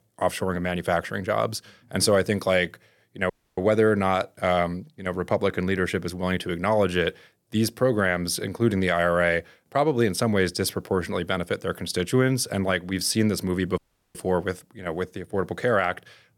offshoring and manufacturing jobs. And so I think like... You know, whether or not um, you know, Republican leadership is willing to acknowledge it, these programs, including the IRA, probably in some ways disproportionately benefit their constituents. And like we've seen this movie before with, you know, with the Affordable Care Act,